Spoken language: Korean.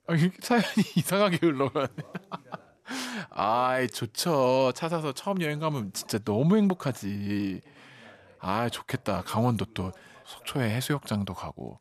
아, 사연이 이상하게 흘러가네. 아이 좋죠. 차 사서 처음 여행 가면 진짜 너무 행복하지. 아 좋겠다. 강원도 또속초에 해수욕장도 가고